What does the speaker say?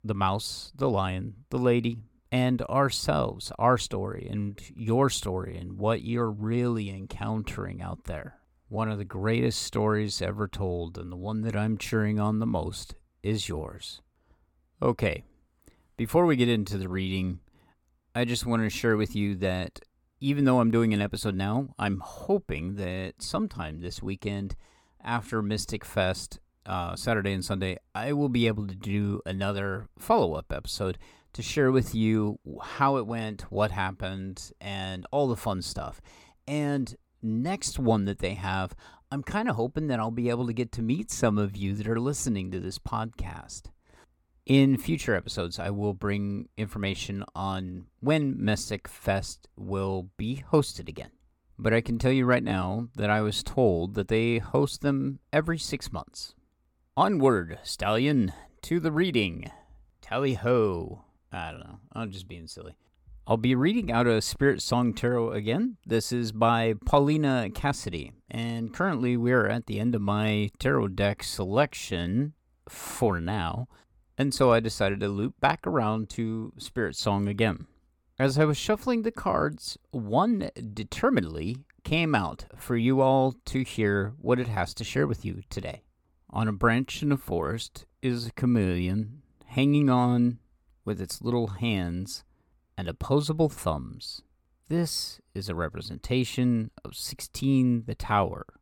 the mouse, the lion, the lady, and ourselves, our story, and your story, and what you're really encountering out there. One of the greatest stories ever told, and the one that I'm cheering on the most is yours. Okay, before we get into the reading, I just want to share with you that even though I'm doing an episode now, I'm hoping that sometime this weekend after Mystic Fest, uh, Saturday and Sunday, I will be able to do another follow-up episode to share with you how it went, what happened, and all the fun stuff. And next one that they have, I'm kind of hoping that I'll be able to get to meet some of you that are listening to this podcast. In future episodes, I will bring information on when Mystic Fest will be hosted again. But I can tell you right now that I was told that they host them every six months. Onward, Stallion, to the reading. Tally ho. I don't know. I'm just being silly. I'll be reading out a Spirit Song Tarot again. This is by Paulina Cassidy. And currently, we're at the end of my tarot deck selection for now. And so I decided to loop back around to Spirit Song again. As I was shuffling the cards, one determinedly came out for you all to hear what it has to share with you today. On a branch in a forest is a chameleon hanging on with its little hands and opposable thumbs. This is a representation of 16 the Tower,